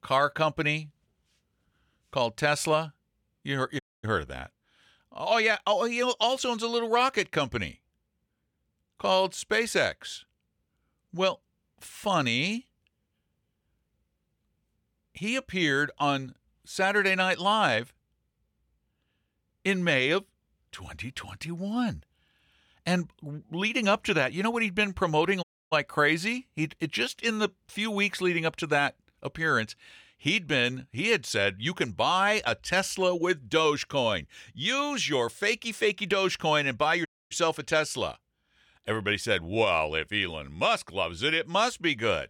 car company called Tesla, you you heard of that? Oh yeah. Oh, he also owns a little rocket company called SpaceX. Well, funny, he appeared on Saturday Night Live in May of 2021, and leading up to that, you know what he'd been promoting like crazy? He just in the few weeks leading up to that. Appearance, he'd been, he had said, you can buy a Tesla with Dogecoin. Use your fakey, fakey Dogecoin and buy yourself a Tesla. Everybody said, well, if Elon Musk loves it, it must be